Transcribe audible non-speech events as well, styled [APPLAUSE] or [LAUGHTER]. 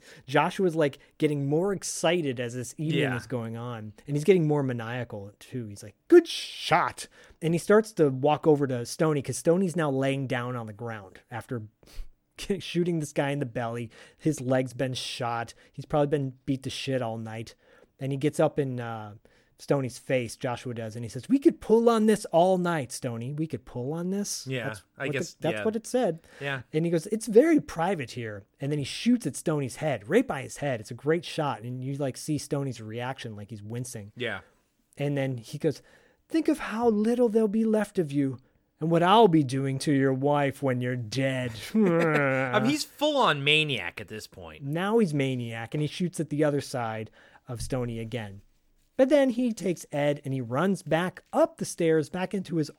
Joshua's, like, getting more excited as this evening yeah. is going on. And he's getting more maniacal, too. He's like, good shot. And he starts to walk over to Stony because Stoney's now laying down on the ground after [LAUGHS] shooting this guy in the belly. His leg's been shot. He's probably been beat to shit all night. And he gets up and... Uh, Stoney's face, Joshua does, and he says, We could pull on this all night, Stoney. We could pull on this. Yeah, I the, guess that's yeah. what it said. Yeah. And he goes, It's very private here. And then he shoots at Stoney's head, right by his head. It's a great shot. And you like see Stoney's reaction, like he's wincing. Yeah. And then he goes, Think of how little there'll be left of you and what I'll be doing to your wife when you're dead. [LAUGHS] [LAUGHS] um, he's full on maniac at this point. Now he's maniac and he shoots at the other side of Stoney again. But then he takes Ed and he runs back up the stairs, back into his